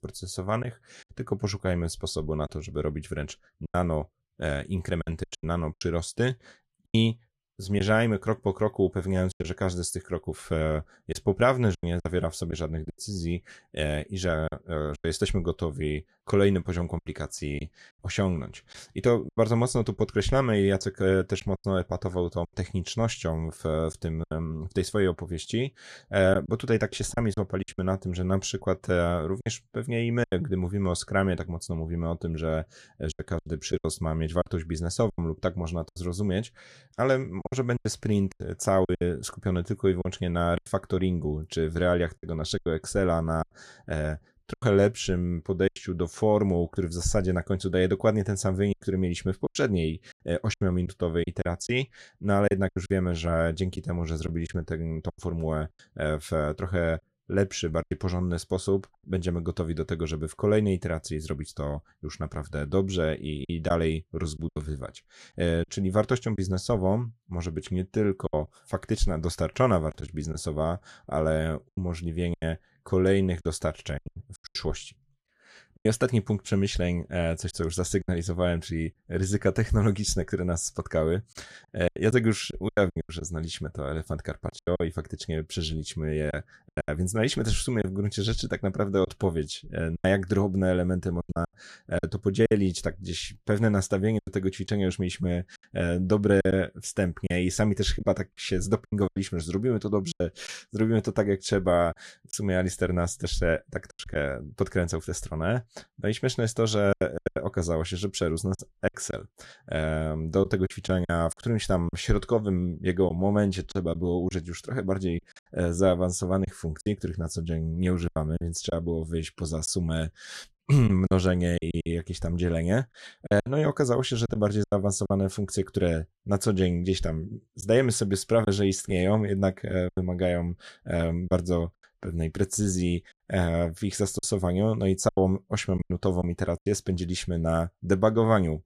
procesowanych, tylko poszukajmy sposobu na to, żeby robić wręcz nano E, inkrementy czy nano i Zmierzajmy krok po kroku, upewniając się, że każdy z tych kroków jest poprawny, że nie zawiera w sobie żadnych decyzji i że, że jesteśmy gotowi kolejny poziom komplikacji osiągnąć. I to bardzo mocno tu podkreślamy, i Jacek też mocno epatował tą technicznością w, w, tym, w tej swojej opowieści, bo tutaj tak się sami złapaliśmy na tym, że na przykład również pewnie i my, gdy mówimy o skramie, tak mocno mówimy o tym, że, że każdy przyrost ma mieć wartość biznesową, lub tak można to zrozumieć, ale może będzie sprint cały skupiony tylko i wyłącznie na refaktoringu, czy w realiach tego naszego Excela na e, trochę lepszym podejściu do formuł, który w zasadzie na końcu daje dokładnie ten sam wynik, który mieliśmy w poprzedniej e, 8-minutowej iteracji, no ale jednak już wiemy, że dzięki temu, że zrobiliśmy tę formułę w trochę... Lepszy, bardziej porządny sposób. Będziemy gotowi do tego, żeby w kolejnej iteracji zrobić to już naprawdę dobrze i, i dalej rozbudowywać. Czyli wartością biznesową może być nie tylko faktyczna dostarczona wartość biznesowa, ale umożliwienie kolejnych dostarczeń w przyszłości. No i ostatni punkt przemyśleń, coś, co już zasygnalizowałem, czyli ryzyka technologiczne, które nas spotkały. Ja tego już ujawnił, że znaliśmy to elefant carpaccio i faktycznie przeżyliśmy je, więc znaliśmy też w sumie w gruncie rzeczy tak naprawdę odpowiedź na jak drobne elementy można to podzielić, tak gdzieś pewne nastawienie do tego ćwiczenia już mieliśmy dobre wstępnie i sami też chyba tak się zdopingowaliśmy, że zrobimy to dobrze, zrobimy to tak jak trzeba. W sumie Alister nas też tak troszkę podkręcał w tę stronę. No i śmieszne jest to, że okazało się, że przerósł nas Excel. Do tego ćwiczenia w którymś tam środkowym jego momencie trzeba było użyć już trochę bardziej zaawansowanych funkcji, których na co dzień nie używamy, więc trzeba było wyjść poza sumę mnożenie i jakieś tam dzielenie. No i okazało się, że te bardziej zaawansowane funkcje, które na co dzień gdzieś tam zdajemy sobie sprawę, że istnieją, jednak wymagają bardzo pewnej precyzji w ich zastosowaniu. No i całą ośmiominutową iterację spędziliśmy na debagowaniu